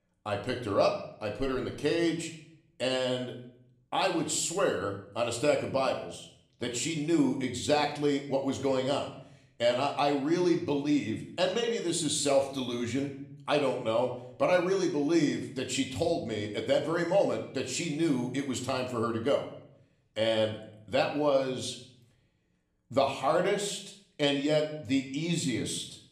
I picked her up, I put her in the cage, and I would swear on a stack of Bibles that she knew exactly what was going on. And I, I really believe, and maybe this is self delusion. I don't know, but I really believe that she told me at that very moment that she knew it was time for her to go, and that was the hardest and yet the easiest